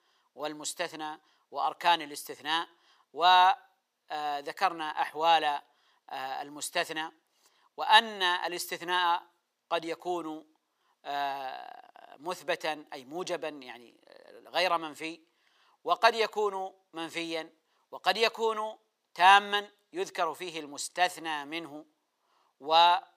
والمستثنى وأركان الاستثناء وذكرنا أحوال المستثنى وأن الاستثناء قد يكون مثبتا اي موجبا يعني غير منفي وقد يكون منفيا وقد يكون تاما يذكر فيه المستثنى منه